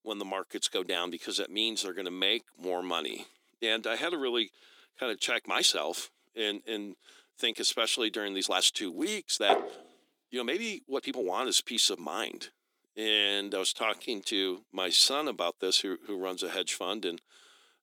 when the markets go down because that means they're going to make more money. And I had to really kind of check myself and and think especially during these last two weeks that you know, maybe what people want is peace of mind. and i was talking to my son about this, who, who runs a hedge fund and